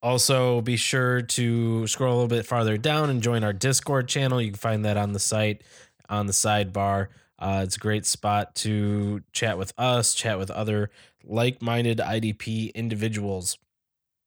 also, be sure to scroll a little bit farther down and join our Discord channel. You can find that on the site on the sidebar. Uh, it's a great spot to chat with us, chat with other like minded IDP individuals.